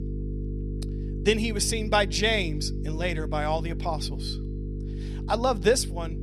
Then he was seen by James and later by all the apostles. I love this one